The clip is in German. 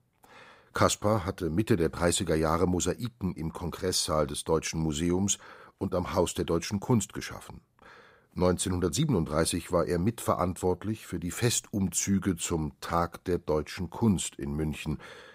Kaspar hatte Mitte der dreißiger Jahre Mosaiken im Kongresssaal des Deutschen Museums und am Haus der deutschen Kunst geschaffen. 1937 war er mitverantwortlich für die Festumzüge zum Tag der deutschen Kunst in München